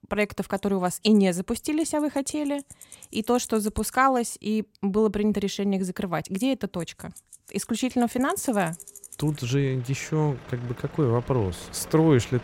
проектов, которые у вас и не запустились, а вы хотели? И то, что запускалось, и было принято решение их закрывать. Где эта точка? Исключительно финансовая. Тут же еще, как бы, какой вопрос: строишь ли